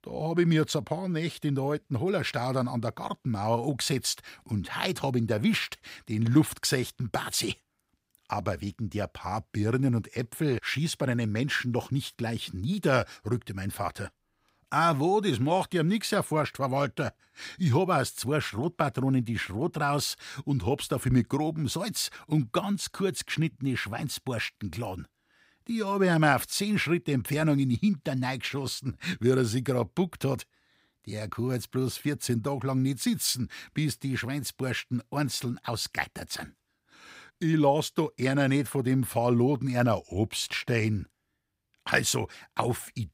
Da habe ich mir jetzt ein paar Nächte in der alten Hollerstadern an der Gartenmauer angesetzt und heut habe ich ihn erwischt, den luftgesechten Bazi. Aber wegen der paar Birnen und Äpfel schießt man einem Menschen doch nicht gleich nieder, rückte mein Vater. Ah wo, das macht ihr nix erforscht, Verwalter. Ich hab aus zwei Schrotpatronen die Schrot raus und hab's dafür mit grobem Salz und ganz kurz geschnittene Schweinsborsten geladen. Die habe ich einmal auf zehn Schritte Entfernung in die Hinterneig geschossen, wie er sie buckt hat. Die er kurz bloß vierzehn Tage lang nicht sitzen, bis die Schweinsborsten einzeln ausgeitert sind. Ich lass doch einer nicht vor dem Falloden einer Obst stehen. »Also, auf